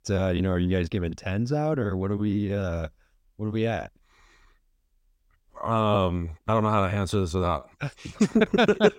uh, you know are you guys giving tens out or what are we uh, what are we at um, I don't know how to answer this without.